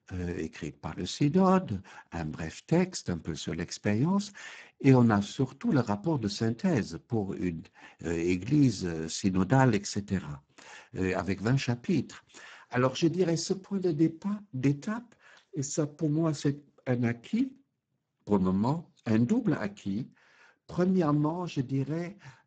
écrite par le Synode, un bref texte un peu sur l'expérience, et on a surtout le rapport de synthèse pour une euh, église synodale, etc., euh, avec 20 chapitres. Alors je dirais ce point de départ d'étape et ça pour moi c'est un acquis pour le moment un double acquis. Premièrement je dirais